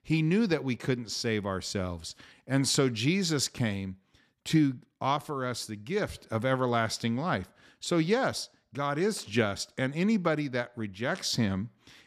He knew that we couldn't save ourselves. And so Jesus came to offer us the gift of everlasting life. So, yes. God is just, and anybody that rejects him